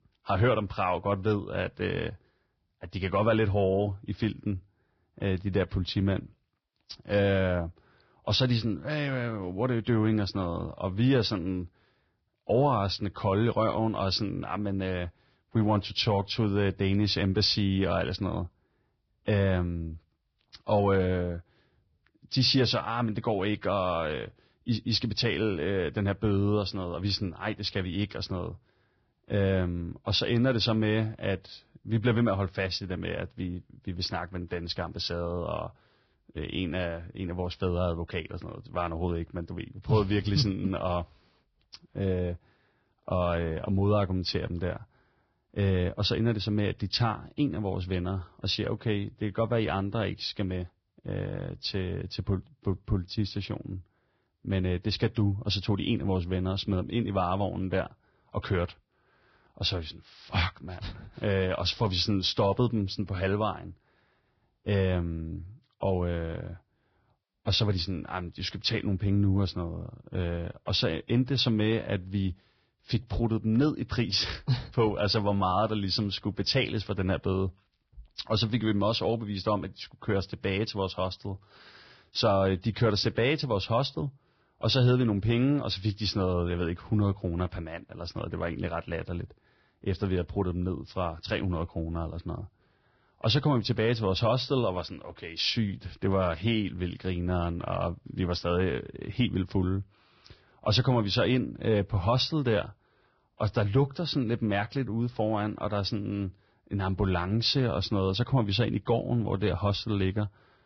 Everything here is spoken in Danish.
har hørt om Prag, godt ved, at, øh, at de kan godt være lidt hårde i filten, øh, de der politimænd. Øh, og så er de sådan, hey, what are you doing og sådan noget? Og vi er sådan overraskende kolde i røven, og er sådan, uh, we want to talk to the Danish embassy og alt sådan noget. Øh, og øh, de siger så, men det går ikke, og øh, I, I skal betale øh, den her bøde og sådan noget. Og vi er sådan, nej, det skal vi ikke og sådan noget. Øhm, og så ender det så med at vi bliver ved med at holde fast i det med at vi, vi vil snakke med den danske ambassade og øh, en af en af vores fædre advokater og sådan noget, det var han overhovedet ikke men du ved, vi prøvede virkelig sådan at øh, og, øh, og modargumentere dem der øh, og så ender det så med at de tager en af vores venner og siger okay det kan godt være at I andre ikke skal med øh, til, til pol- pol- politistationen men øh, det skal du og så tog de en af vores venner og smed dem ind i varevognen der og kørte og så var vi sådan, fuck, mand. Øh, og så får vi sådan stoppet dem sådan på halvvejen. Øh, og, øh, og så var de sådan, at de skal betale nogle penge nu og sådan noget. Øh, og så endte det så med, at vi fik pruttet dem ned i pris på, altså hvor meget der ligesom skulle betales for den her bøde. Og så fik vi dem også overbevist om, at de skulle køre os tilbage til vores hostel. Så øh, de kørte os tilbage til vores hostel, og så havde vi nogle penge, og så fik de sådan noget, jeg ved ikke, 100 kroner per mand, eller sådan noget, det var egentlig ret latterligt efter vi har brugt dem ned fra 300 kroner eller sådan noget. Og så kommer vi tilbage til vores hostel, og var sådan okay, sygt. Det var helt vildt grineren, og vi var stadig helt vildt fulde. Og så kommer vi så ind øh, på hostel der, og der lugter sådan lidt mærkeligt ude foran, og der er sådan en ambulance og sådan noget. Og så kommer vi så ind i gården, hvor der hostel ligger.